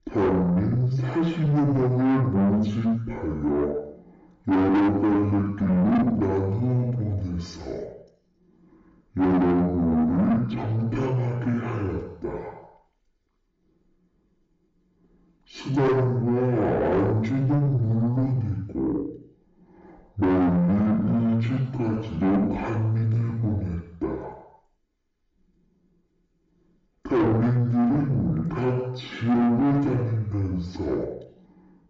간민 40여 명을 모집하여 여러 갈래길로 나누어 보내서 여러 고을를 정탐하게 하였다. 순환과 안주는 물론이고 멀리 의주까지도 간민을 보냈다. 간민들은 각 지역을 다니면서